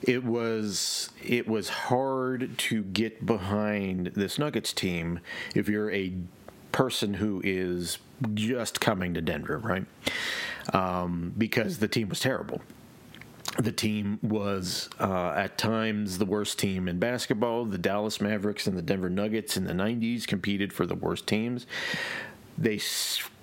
it was it was hard to get behind this Nuggets team if you're a person who is just coming to Denver, right? Um, because the team was terrible. The team was uh, at times the worst team in basketball. The Dallas Mavericks and the Denver Nuggets in the '90s competed for the worst teams. They s-